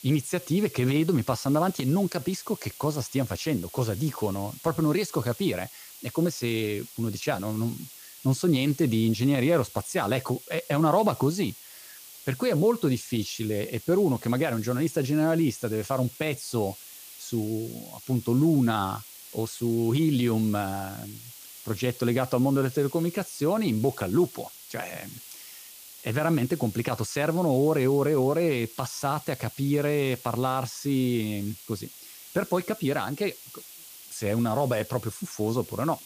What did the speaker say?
iniziative che vedo mi passano davanti e non capisco che cosa stiamo facendo cosa dicono proprio non riesco a capire è come se uno dice ah non, non so niente di ingegneria aerospaziale ecco è, è una roba così per cui è molto difficile e per uno che magari è un giornalista generalista deve fare un pezzo su appunto Luna o su Helium eh, progetto legato al mondo delle telecomunicazioni in bocca al lupo cioè... È veramente complicato, servono ore e ore e ore passate a capire, parlarsi così, per poi capire anche se una roba è proprio fuffosa oppure no,